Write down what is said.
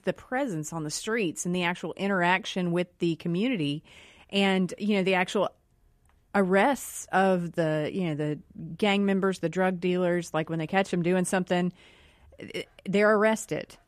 the presence on the streets and the actual interaction with the community and, you know, the actual Arrests of the, you know, the gang members, the drug dealers. Like when they catch them doing something, they're arrested.